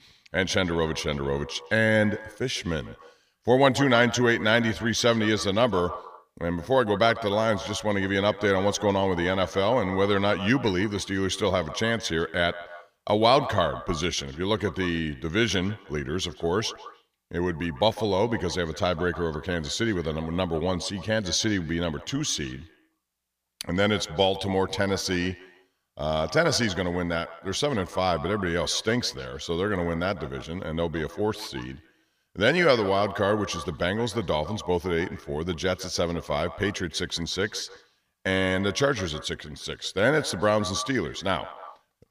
and Shenderovich, Shenderovich, and fishman 412-928-9370 is the number and before i go back to the lines just want to give you an update on what's going on with the nfl and whether or not you believe the steelers still have a chance here at a wild card position. If you look at the division leaders, of course, it would be Buffalo because they have a tiebreaker over Kansas City with a number one seed. Kansas City would be number two seed. And then it's Baltimore, Tennessee. Tennessee uh, Tennessee's going to win that. They're seven and five, but everybody else stinks there, so they're going to win that division, and they'll be a fourth seed. Then you have the wild card, which is the Bengals, the Dolphins, both at eight and four, the Jets at seven to five, Patriots six and six, and the Chargers at six and six. Then it's the Browns and Steelers. Now